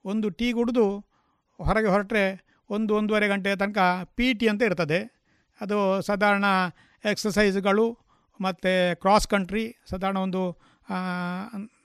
ಒಂದು ಟೀ ಕುಡಿದು ಹೊರಗೆ ಹೊರಟ್ರೆ ಒಂದು ಒಂದೂವರೆ ಗಂಟೆಯ ತನಕ ಪಿ ಟಿ ಅಂತ ಇರ್ತದೆ ಅದು ಸಾಧಾರಣ ಎಕ್ಸಸೈಸ್ಗಳು ಮತ್ತು ಕ್ರಾಸ್ ಕಂಟ್ರಿ ಸಾಧಾರಣ ಒಂದು